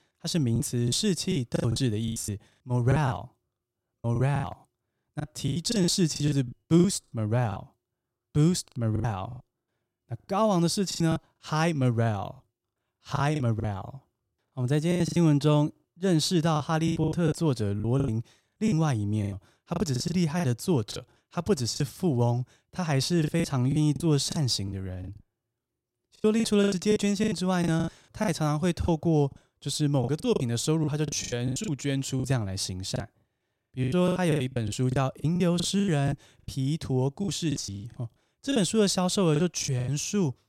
，它是名词，士气、斗志的意思。Morale，morale，morale 那提振士气就是 boost morale，boost morale。那高昂的士气呢？High morale，high morale, High morale。我们在今天的新闻中认识到哈利波特作者罗琳。另外一面哦，他不只是厉害的作者，他不只是富翁，他还是非常愿意做善行的人。希洛琳除了直接捐献之外呢，他也常常会透过就是某个作品的收入，他就全数捐出，这样来行善。比如说，他有一本书叫《吟游诗人皮陀故事集、哦》这本书的销售额、呃、就全数